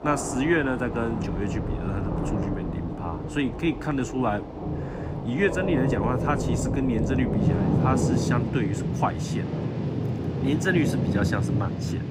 那十月呢，在跟九月去比的时候，它的数据变零帕。所以可以看得出来，以月增率来讲的话，它其实跟年增率比起来，它是相对于是快线，年增率是比较像是慢线